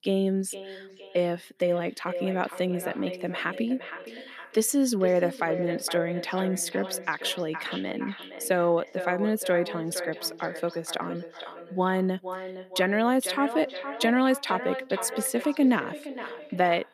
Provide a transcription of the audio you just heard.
games, if they like talking about things that make them happy. This is where the five minute storytelling scripts actually come in. So, the five minute storytelling scripts are focused on one generalized topic. Generalized topic, but specific enough that